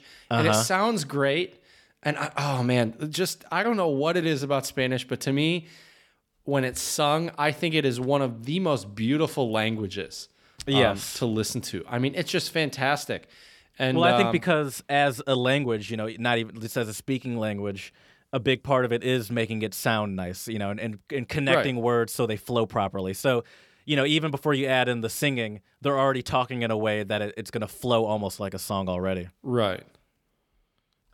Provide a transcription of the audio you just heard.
and uh-huh. it sounds great. And I, oh, man, just I don't know what it is about Spanish, but to me, when it's sung, I think it is one of the most beautiful languages yes um, to listen to i mean it's just fantastic and well i think um, because as a language you know not even just as a speaking language a big part of it is making it sound nice you know and, and, and connecting right. words so they flow properly so you know even before you add in the singing they're already talking in a way that it, it's going to flow almost like a song already right uh,